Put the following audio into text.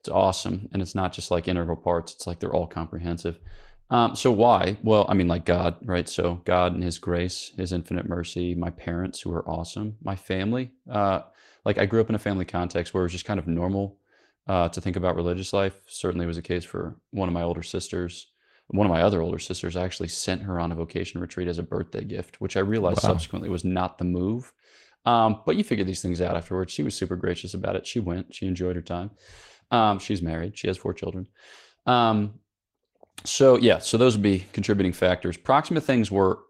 it's awesome. and it's not just like interval parts. it's like they're all comprehensive. Um, so why? Well, I mean, like God, right? So God and His grace, His infinite mercy, my parents who are awesome, my family. Uh, like I grew up in a family context where it was just kind of normal uh, to think about religious life. Certainly it was a case for one of my older sisters. One of my other older sisters actually sent her on a vocation retreat as a birthday gift, which I realized wow. subsequently was not the move. Um, but you figure these things out afterwards. She was super gracious about it. She went, she enjoyed her time. Um, she's married, she has four children. Um, so, yeah, so those would be contributing factors. Proximate things were